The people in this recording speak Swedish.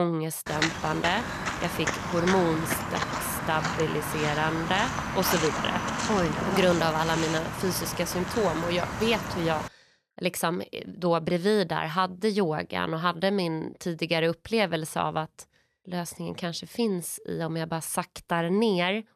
jag fick hormonstabiliserande och så vidare. Oj, ja. På grund av alla mina fysiska symptom. Och jag vet hur jag liksom då bredvid där hade yogan och hade min tidigare upplevelse av att lösningen kanske finns i om jag bara saktar ner